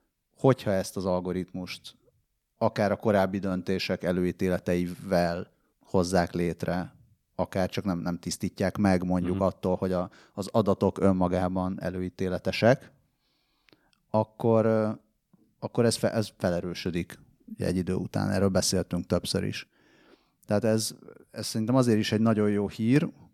hogyha ezt az algoritmust akár a korábbi döntések előítéleteivel hozzák létre, akár csak nem, nem tisztítják meg mondjuk mm-hmm. attól, hogy a, az adatok önmagában előítéletesek, akkor akkor ez, fe, ez felerősödik egy idő után. Erről beszéltünk többször is. Tehát ez, ez szerintem azért is egy nagyon jó hír,